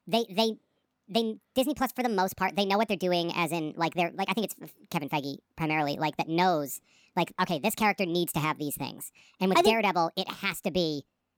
they they they Disney Plus for the most part they know what they're doing as in like they're like I think it's Kevin Feige primarily like that knows like okay this character needs to have these things. And with think- Daredevil it has to be